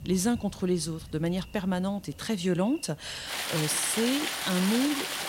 les uns contre les autres, de manière permanente et très violente. Euh, c'est un monde